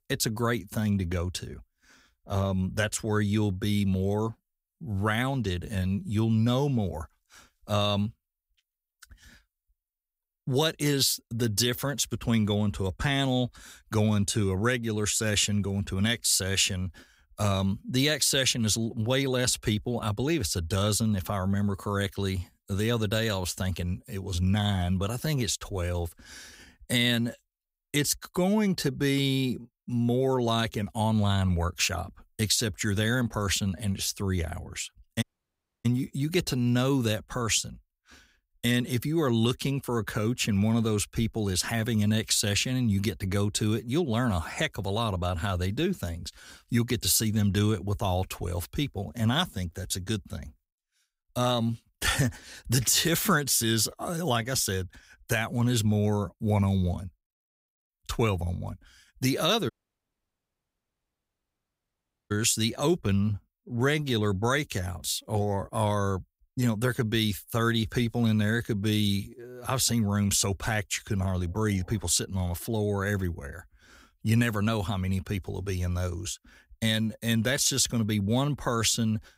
it's a great thing to go to um that's where you'll be more rounded and you'll know more um what is the difference between going to a panel, going to a regular session, going to an X session? Um, the X session is way less people. I believe it's a dozen, if I remember correctly. The other day I was thinking it was nine, but I think it's 12. And it's going to be more like an online workshop, except you're there in person and it's three hours and you, you get to know that person. And if you are looking for a coach and one of those people is having a next session and you get to go to it, you'll learn a heck of a lot about how they do things. You'll get to see them do it with all 12 people. And I think that's a good thing. Um, the difference is, like I said, that one is more one on one, 12 on one. The others, the open regular breakouts or are. are you know there could be 30 people in there it could be i've seen rooms so packed you couldn't hardly breathe people sitting on the floor everywhere you never know how many people will be in those and and that's just going to be one person